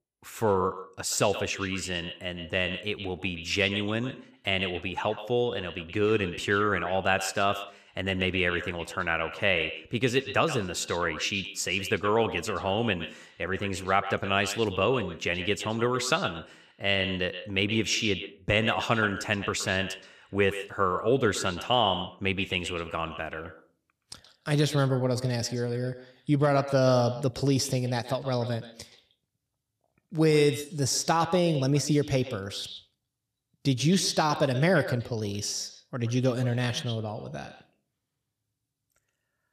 for. A selfish reason and then it will be genuine and it will be helpful and it'll be good and pure and all that stuff and then maybe everything will turn out okay because it does in the story she saves the girl gets her home and everything's wrapped up in a nice little bow and Jenny gets home to her son and maybe if she had been 110% with her older son Tom maybe things would have gone better I just remember what I was going to ask you earlier you brought up the the police thing and that felt relevant with the stopping let me see your papers did you stop at american police or did you go international at all with that